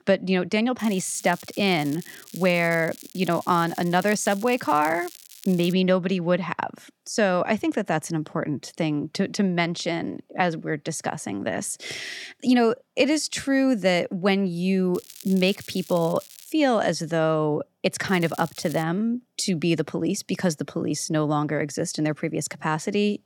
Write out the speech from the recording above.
But, you know, Daniel Penny stepped in where, you know, on another subway car, maybe nobody would have. So I think that that's an important thing to, to mention as we're discussing this. You know, it is true that when you make people Feel as though it's kind of up to them to be the police because the police no longer exist in their previous capacity,